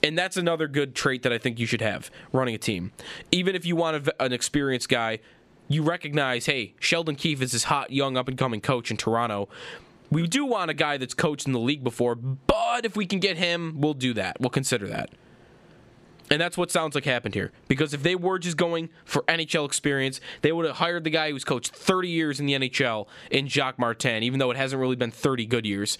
and that's another good trait that i think you should have running a team even if you want a, an experienced guy you recognize hey sheldon keith is this hot young up and coming coach in toronto we do want a guy that's coached in the league before, but if we can get him, we'll do that. We'll consider that. And that's what sounds like happened here. Because if they were just going for NHL experience, they would have hired the guy who's coached 30 years in the NHL in Jacques Martin, even though it hasn't really been 30 good years,